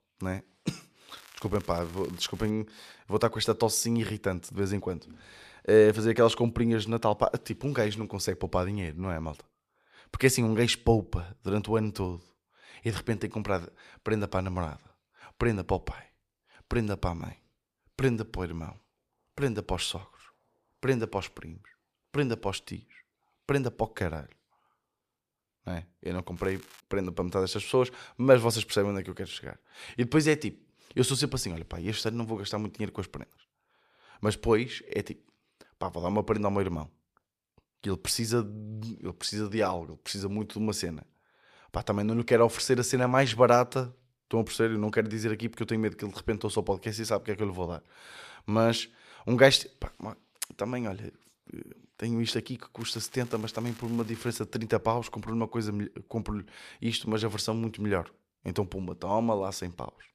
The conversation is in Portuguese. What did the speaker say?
Não é? Desculpem pá, vou, desculpem, vou estar com esta tossinha irritante de vez em quando. É, fazer aquelas comprinhas de Natal, pá, tipo, um gajo não consegue poupar dinheiro, não é, malta? Porque assim, um gajo poupa durante o ano todo e de repente tem comprado, prenda para a namorada, prenda para o pai, prenda para a mãe. Prenda para o irmão, prenda para os sogros, prenda para os primos, prenda para os tios, prenda para o caralho. Não é? Eu não comprei prenda para a metade destas pessoas, mas vocês percebem onde é que eu quero chegar. E depois é tipo, eu sou sempre assim, olha, pai, este ano não vou gastar muito dinheiro com as prendas. Mas depois é tipo, pá, vou dar uma prenda ao meu irmão, que ele, ele precisa de algo, ele precisa muito de uma cena. Pá, também não lhe quero oferecer a cena mais barata estou por por sério, não quero dizer aqui porque eu tenho medo que ele de repente ou só pode, quem sabe, sabe o que é que eu lhe vou dar. Mas um gajo... Pá, também, olha, tenho isto aqui que custa 70, mas também por uma diferença de 30 paus, compro-lhe compro isto, mas a versão muito melhor. Então, pumba, toma lá 100 paus.